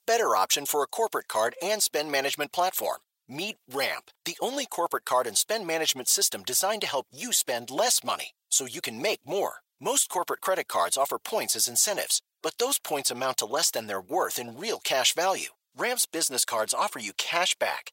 better option for a corporate card and spend management platform. Meet RAMP, the only corporate card and spend management system designed to help you spend less money so you can make more. Most corporate credit cards offer points as incentives, but those points amount to less than they're worth in real cash value. RAMP's business cards offer you cash back,